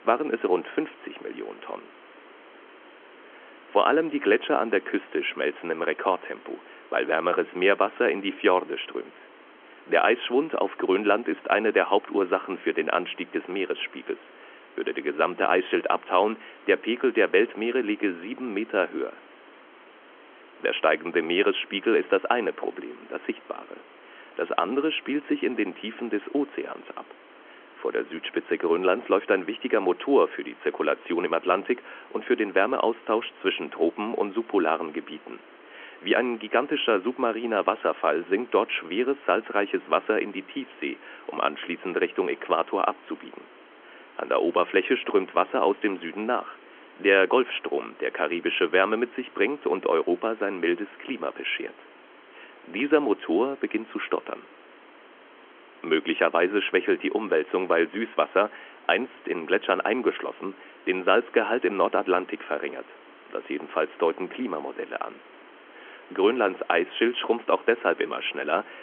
waren es rund 50 Millionen Tonnen. Vor allem die Gletscher an der Küste schmelzen im Rekordtempo, weil wärmeres Meerwasser in die Fjorde strömt. Der Eisschwund auf Grönland ist eine der Hauptursachen für den Anstieg des Meeresspiegels. Würde der gesamte Eisschild abtauen, der Pegel der Weltmeere liege sieben Meter höher. Der steigende Meeresspiegel ist das eine Problem, das Sichtbare. Das andere spielt sich in den Tiefen des Ozeans ab. Vor der Südspitze Grönlands läuft ein wichtiger Motor für die Zirkulation im Atlantik und für den Wärmeaustausch zwischen Tropen und subpolaren Gebieten. Wie ein gigantischer submariner Wasserfall sinkt dort schweres, salzreiches Wasser in die Tiefsee, um anschließend Richtung Äquator abzubiegen. An der Oberfläche strömt Wasser aus dem Süden nach der Golfstrom, der karibische Wärme mit sich bringt und Europa sein mildes Klima beschert. Dieser Motor beginnt zu stottern. Möglicherweise schwächelt die Umwälzung, weil Süßwasser, einst in Gletschern eingeschlossen, den Salzgehalt im Nordatlantik verringert, das jedenfalls deuten Klimamodelle an. Grönlands Eisschild schrumpft auch deshalb immer schneller,